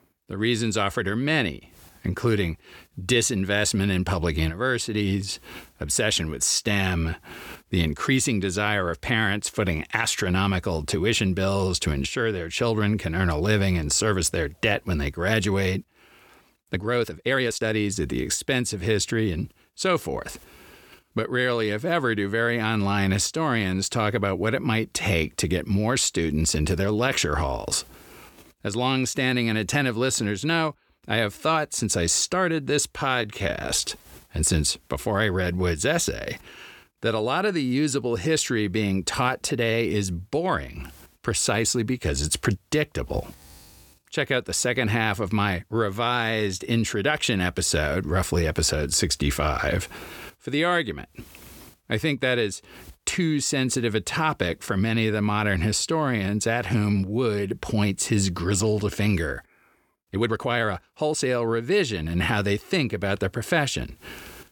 The reasons offered are many, including disinvestment in public universities, obsession with STEM, the increasing desire of parents footing astronomical tuition bills to ensure their children can earn a living and service their debt when they graduate, the growth of area studies at the expense of history, and so forth. But rarely, if ever, do very online historians talk about what it might take to get more students into their lecture halls. As long standing and attentive listeners know, I have thought since I started this podcast, and since before I read Wood's essay, that a lot of the usable history being taught today is boring precisely because it's predictable. Check out the second half of my revised introduction episode, roughly episode 65. For the argument. I think that is too sensitive a topic for many of the modern historians at whom Wood points his grizzled finger. It would require a wholesale revision in how they think about the profession,